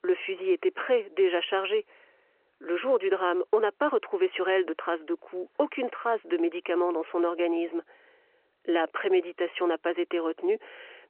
le fusil était prêt, déjà chargé. Le jour du drame, on n'a pas retrouvé sur elle de traces de coups, aucune trace de médicaments dans son organisme. La préméditation n'a pas été retenue,